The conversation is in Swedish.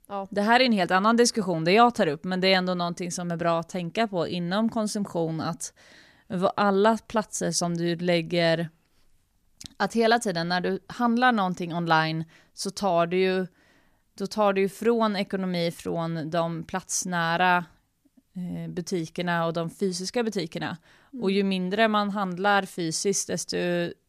Ja. Det här är en helt annan diskussion det jag tar upp men det är ändå någonting som är bra att tänka på inom konsumtion. att Alla platser som du lägger. Att hela tiden när du handlar någonting online så tar du Då tar du ju från ekonomi från de platsnära butikerna och de fysiska butikerna. Mm. Och ju mindre man handlar fysiskt desto